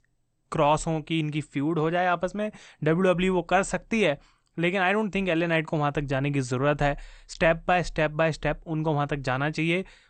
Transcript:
cross हो कि इनकी फ्यूड हो जाए आपस में डब्ल्यू वो कर सकती है लेकिन I don't think L night को वहाँ तक जाने की ज़रूरत है step by step by step उनको वहाँ तक जाना चाहिए